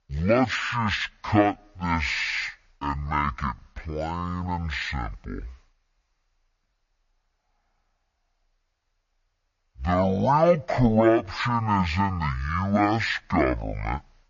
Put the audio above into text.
Let's just cut this and make it plain and simple. The real corruption is in the U.S. government,